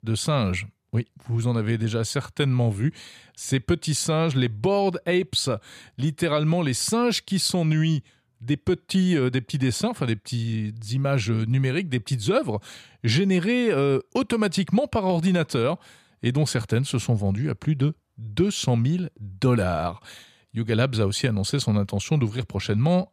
de singes. Oui, vous en avez déjà certainement vu. Ces petits singes, les Bored Apes, littéralement les singes qui s'ennuient des petits, euh, des petits dessins, enfin des petites images numériques, des petites œuvres générées euh, automatiquement par ordinateur et dont certaines se sont vendues à plus de 200 000 dollars. Yuga Labs a aussi annoncé son intention d'ouvrir prochainement